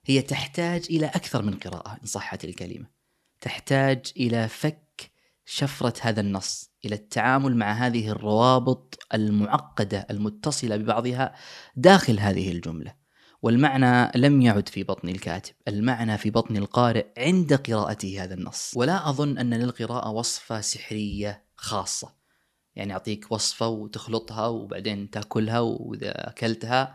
هي تحتاج إلى أكثر من قراءة إن صحت الكلمة تحتاج إلى فك شفرة هذا النص إلى التعامل مع هذه الروابط المعقدة المتصلة ببعضها داخل هذه الجملة والمعنى لم يعد في بطن الكاتب المعنى في بطن القارئ عند قراءته هذا النص ولا أظن أن للقراءة وصفة سحرية خاصة يعني أعطيك وصفة وتخلطها وبعدين تأكلها وإذا أكلتها